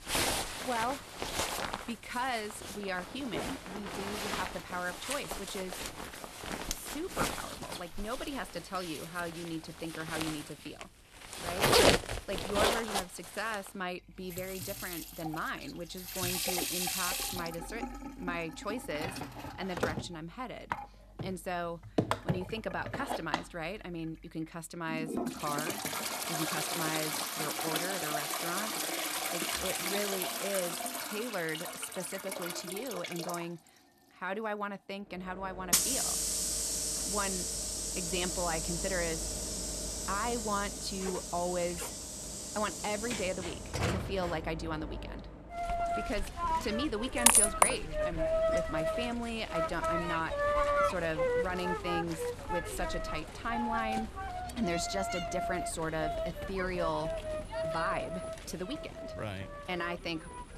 Well, because we are human, we do have the power of choice, which is super powerful. Like nobody has to tell you how you need to think or how you need to feel right and like your version of success might be very different than mine which is going to impact my desir- my choices and the direction i'm headed and so when you think about customized right i mean you can customize a car you can customize your order at a restaurant like it really is tailored specifically to you and going how do i want to think and how do i want to feel one example i consider is i want to always i want every day of the week to feel like i do on the weekend because to me the weekend feels great i'm with my family i don't i'm not sort of running things with such a tight timeline and there's just a different sort of ethereal vibe to the weekend right and i think